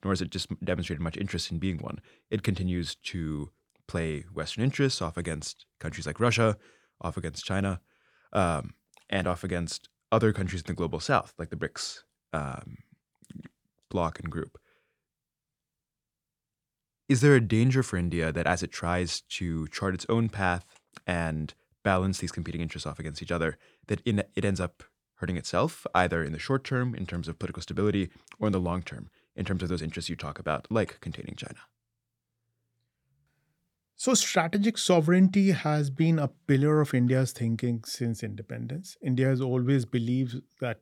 nor has it just demonstrated much interest in being one. It continues to play Western interests off against countries like Russia, off against China, um, and off against other countries in the global South, like the BRICS um, bloc and group. Is there a danger for India that as it tries to chart its own path and balance these competing interests off against each other, that it ends up hurting itself, either in the short term in terms of political stability or in the long term in terms of those interests you talk about, like containing China? So, strategic sovereignty has been a pillar of India's thinking since independence. India has always believed that